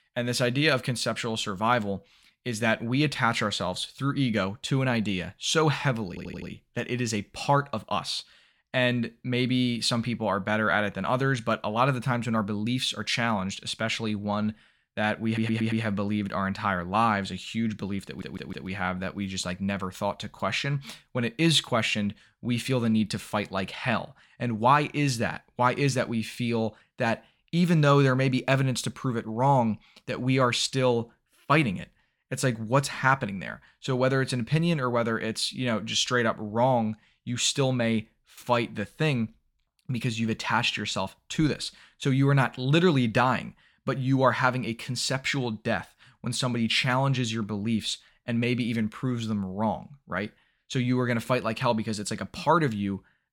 And this idea of conceptual survival is that we attach ourselves through ego to an idea so heavily that it is a part of us. And maybe some people are better at it than others, but a lot of the times when our beliefs are challenged, especially one that we have believed our entire lives a huge belief that we have that we just like never thought to question when it is questioned we feel the need to fight like hell and why is that why is that we feel that even though there may be evidence to prove it wrong that we are still fighting it it's like what's happening there so whether it's an opinion or whether it's you know just straight up wrong you still may fight the thing because you've attached yourself to this so you are not literally dying but you are having a conceptual death when somebody challenges your beliefs and maybe even proves them wrong, right? So you are gonna fight like hell because it's like a part of you